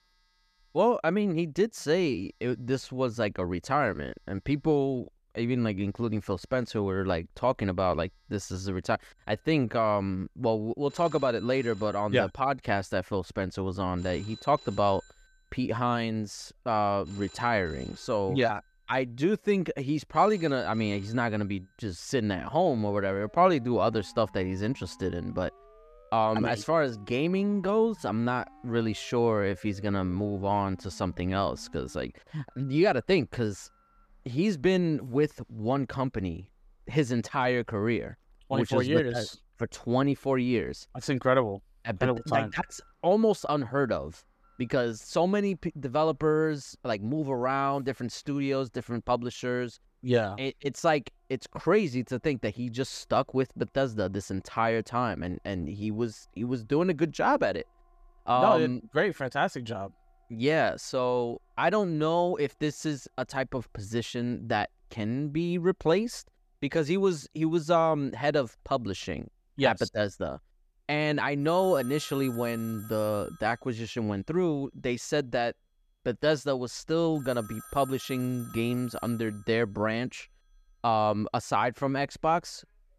Well, I mean, he did say it, this was like a retirement, and people. Even like including Phil Spencer, we're like talking about like this is a retire. I think um well we'll talk about it later, but on yeah. the podcast that Phil Spencer was on, that he talked about Pete Hines uh, retiring. So yeah, I do think he's probably gonna. I mean, he's not gonna be just sitting at home or whatever. He'll probably do other stuff that he's interested in. But um I mean, as far as gaming goes, I'm not really sure if he's gonna move on to something else because like you got to think because. He's been with one company his entire career 24 years Bethesda for 24 years. That's incredible. At incredible the, time. Like, that's almost unheard of because so many p- developers like move around different studios, different publishers. Yeah, it, it's like it's crazy to think that he just stuck with Bethesda this entire time and, and he, was, he was doing a good job at it. Um, no, it great, fantastic job. Yeah, so. I don't know if this is a type of position that can be replaced because he was he was um, head of publishing yes. at Bethesda, and I know initially when the the acquisition went through, they said that Bethesda was still gonna be publishing games under their branch um, aside from Xbox.